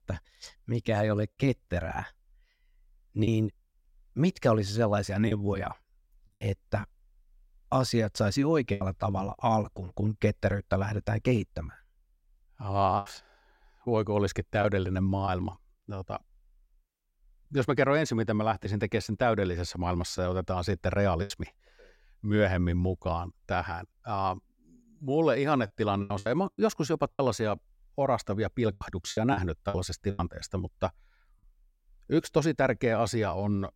mikä ei ole ketterää, niin mitkä olisi sellaisia neuvoja, että asiat saisi oikealla tavalla alkuun, kun ketteryyttä lähdetään kehittämään? Aa, voiko olisikin täydellinen maailma. Tuota, jos mä kerron ensin, miten mä lähtisin tekemään sen täydellisessä maailmassa, ja otetaan sitten realismi myöhemmin mukaan tähän. Aa, mulle tilanne on se, joskus jopa tällaisia orastavia pilkahduksia nähnyt tällaisesta tilanteesta, mutta yksi tosi tärkeä asia on